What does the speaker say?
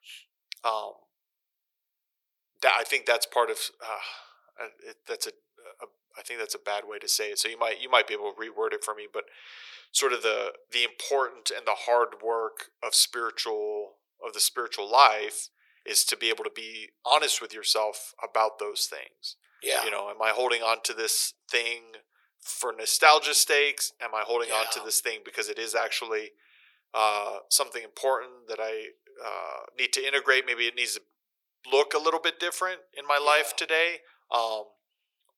um, that i think that's part of uh it, that's a, a i think that's a bad way to say it so you might you might be able to reword it for me but sort of the the important and the hard work of spiritual of the spiritual life is to be able to be honest with yourself about those things. Yeah. You know, am I holding on to this thing for nostalgia stakes? Am I holding yeah. on to this thing because it is actually uh something important that I uh need to integrate? Maybe it needs to look a little bit different in my yeah. life today. Um,